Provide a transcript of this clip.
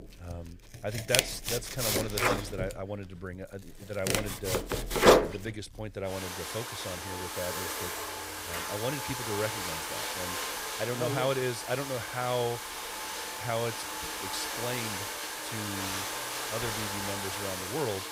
I think that's, that's kind of one of the things that I, I wanted to bring, uh, that I wanted to, the biggest point that I wanted to focus on here with that is that um, I wanted people to recognize that. And I don't know oh, yeah. how it is. I don't know how, how it's explained to other BV members around the world,